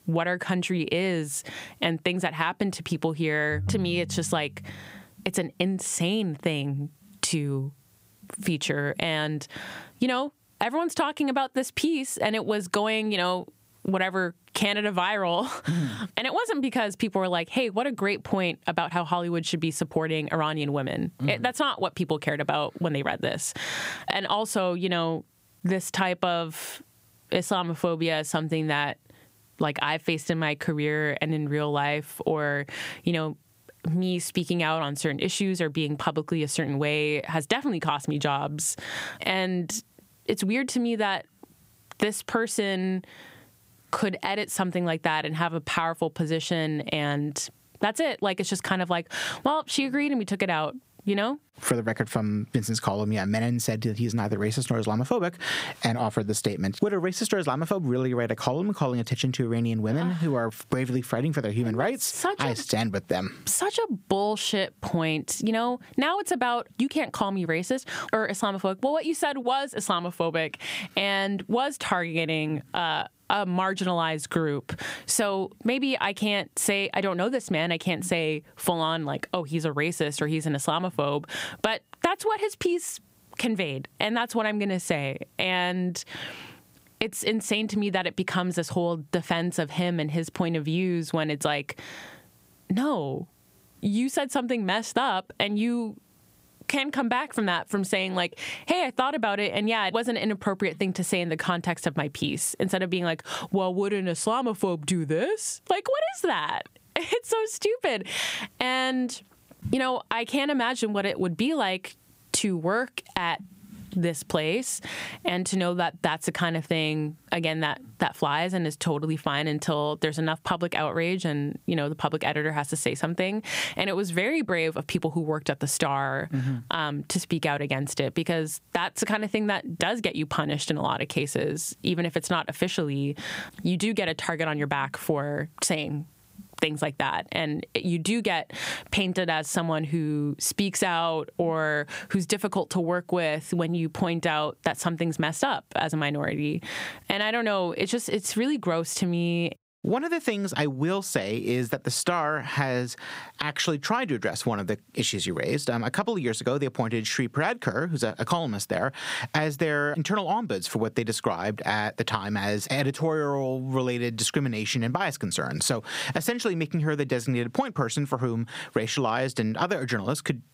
what our country is and things that happen to people here, to me it's just like it's an insane thing to Feature and you know, everyone's talking about this piece, and it was going, you know, whatever Canada viral. and it wasn't because people were like, hey, what a great point about how Hollywood should be supporting Iranian women. Mm-hmm. It, that's not what people cared about when they read this. And also, you know, this type of Islamophobia is something that like I've faced in my career and in real life, or you know. Me speaking out on certain issues or being publicly a certain way has definitely cost me jobs. And it's weird to me that this person could edit something like that and have a powerful position, and that's it. Like, it's just kind of like, well, she agreed and we took it out, you know? For the record, from Vincent's column, yeah, Menon said that he's neither racist nor Islamophobic and offered the statement Would a racist or Islamophobe really write a column calling attention to Iranian women uh, who are bravely fighting for their human rights? I a, stand with them. Such a bullshit point. You know, now it's about you can't call me racist or Islamophobic. Well, what you said was Islamophobic and was targeting, uh, a marginalized group. So maybe I can't say, I don't know this man. I can't say full on, like, oh, he's a racist or he's an Islamophobe, but that's what his piece conveyed. And that's what I'm going to say. And it's insane to me that it becomes this whole defense of him and his point of views when it's like, no, you said something messed up and you. Can come back from that, from saying, like, hey, I thought about it. And yeah, it wasn't an appropriate thing to say in the context of my piece. Instead of being like, well, would an Islamophobe do this? Like, what is that? It's so stupid. And, you know, I can't imagine what it would be like to work at this place and to know that that's the kind of thing, again, that. That flies and is totally fine until there's enough public outrage and you know the public editor has to say something. And it was very brave of people who worked at the Star mm-hmm. um, to speak out against it because that's the kind of thing that does get you punished in a lot of cases. Even if it's not officially, you do get a target on your back for saying things like that, and you do get painted as someone who speaks out or who's difficult to work with when you point out that something's messed up as a minority. And I don't know. It's just it's really gross to me. One of the things I will say is that the Star has actually tried to address one of the issues you raised um, a couple of years ago. They appointed Shri Pradkar, who's a, a columnist there, as their internal ombuds for what they described at the time as editorial-related discrimination and bias concerns. So essentially, making her the designated point person for whom racialized and other journalists could